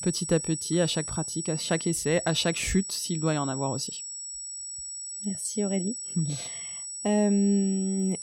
petit à petit à chaque pratique, à chaque essai, à chaque chute, s'il doit y en avoir aussi. Merci Aurélie. Mmh.